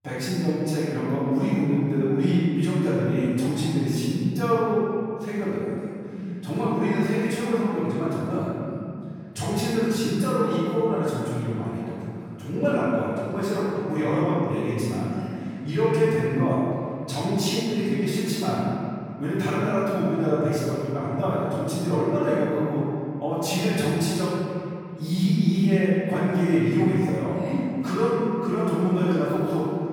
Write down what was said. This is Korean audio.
백신 정책 이런 거 우리 국민들 우리 위정자들이 정치인들이 진짜로 새겨 들어야 돼요 음. 정말 우리는 세계 최고의 성적이지만 저는 음. 정치인들은 진짜로 이 코로나를 정치로 이용 많이 했다고 생각하다 정말 나빠요 정말 새로운 우리 여러 번 얘기했지만 네. 이렇게 된건 정치인들이 되게 싫지만 왜냐면 다른 나라 같으면 우리나라 백신 접종을 안 나와야 돼요 정치인들이 얼마나 이거 갖고 어 지들 정치적 이해관계에 이용했어요 네. 그런 그런 전문가들만 속속